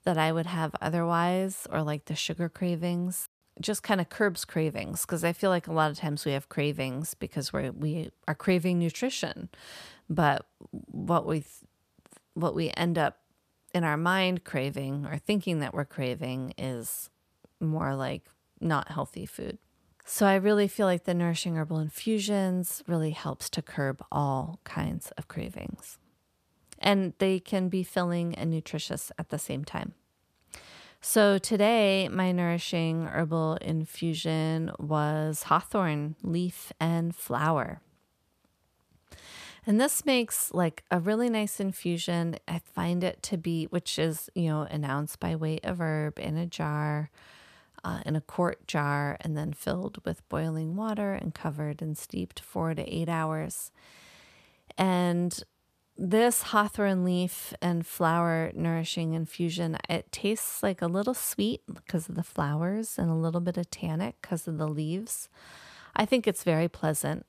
that I would have otherwise or like the sugar cravings it just kind of curbs cravings because I feel like a lot of times we have cravings because we we are craving nutrition but what we th- what we end up in our mind craving or thinking that we're craving is more like not healthy food so, I really feel like the nourishing herbal infusions really helps to curb all kinds of cravings. And they can be filling and nutritious at the same time. So, today, my nourishing herbal infusion was hawthorn leaf and flower. And this makes like a really nice infusion. I find it to be, which is, you know, announced by weight of herb in a jar. Uh, in a quart jar, and then filled with boiling water, and covered, and steeped four to eight hours. And this hawthorn leaf and flower nourishing infusion, it tastes like a little sweet because of the flowers, and a little bit of tannic because of the leaves. I think it's very pleasant.